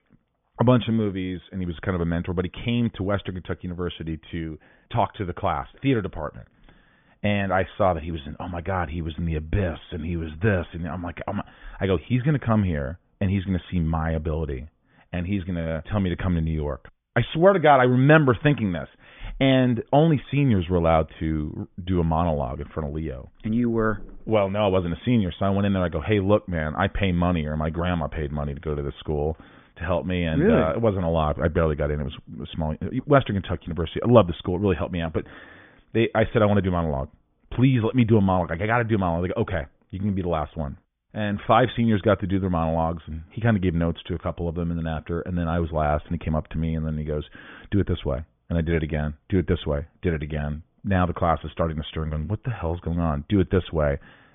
a bunch of movies, and he was kind of a mentor. But he came to Western Kentucky University to talk to the class, theater department, and I saw that he was in. Oh my god, he was in the abyss, and he was this. And I'm like, oh my, I go, he's gonna come here, and he's gonna see my ability, and he's gonna tell me to come to New York. I swear to God, I remember thinking this. And only seniors were allowed to do a monologue in front of Leo. And you were? Well, no, I wasn't a senior. So I went in there. I go, hey, look, man, I pay money or my grandma paid money to go to this school to help me. And really? uh, it wasn't a lot. I barely got in. It was, it was small Western Kentucky University. I love the school. It really helped me out. But they, I said, I want to do a monologue. Please let me do a monologue. Like, I got to do a monologue. Go, okay. You can be the last one. And five seniors got to do their monologues, and he kind of gave notes to a couple of them. And then after, and then I was last, and he came up to me, and then he goes, Do it this way. And I did it again. Do it this way. Did it again. Now the class is starting to stir and going, What the hell's going on? Do it this way.